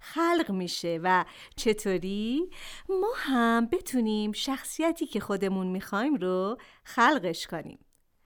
خلق میشه و چطوری ما هم بتونیم شخصیتی که خودمون میخوایم رو خلقش کنیم